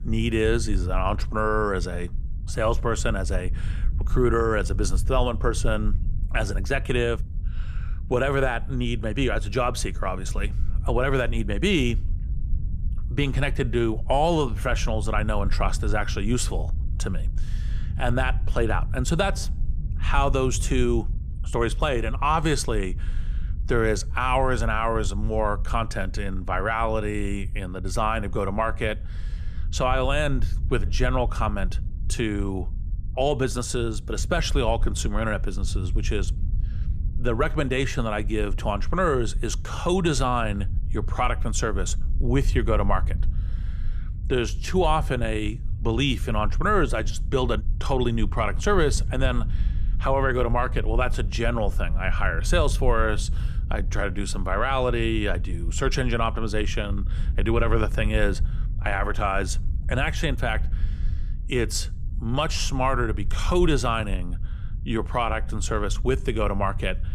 need is. He's an entrepreneur, as a salesperson, as a recruiter, as a business development person, as an executive, whatever that need may be. Or as a job seeker, obviously, whatever that need may be. Being connected to all of the professionals that I know and trust is actually useful to me. And that played out. And so that's how those two stories played. And obviously, there is hours and hours of more content in virality, in the design of go to market. So I'll end with a general comment to all businesses, but especially all consumer internet businesses, which is the recommendation that I give to entrepreneurs is co design. Your product and service with your go to market. There's too often a belief in entrepreneurs I just build a totally new product and service, and then however I go to market, well, that's a general thing. I hire a sales force, I try to do some virality, I do search engine optimization, I do whatever the thing is, I advertise. And actually, in fact, it's much smarter to be co designing your product and service with the go to market